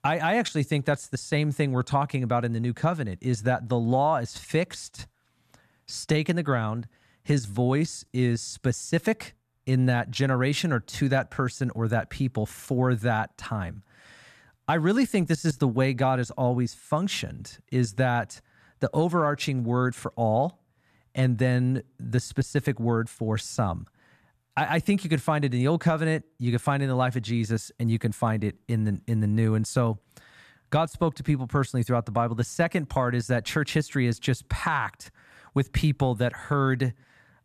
I, I actually think that's the same thing we're talking about in the new covenant is that the law is fixed stake in the ground his voice is specific in that generation or to that person or that people for that time. I really think this is the way God has always functioned, is that the overarching word for all and then the specific word for some. I, I think you could find it in the Old Covenant, you could find it in the life of Jesus and you can find it in the in the new. And so God spoke to people personally throughout the Bible. The second part is that church history is just packed with people that heard,